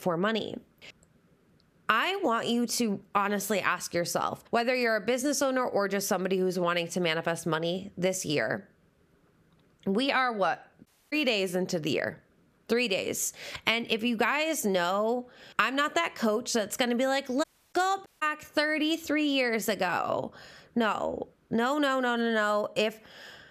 for money. I want you to honestly ask yourself whether you're a business owner or just somebody who's wanting to manifest money this year. We are what 3 days into the year. 3 days. And if you guys know, I'm not that coach that's going to be like, "Let's go back 33 years ago." No. No, no, no, no, no. If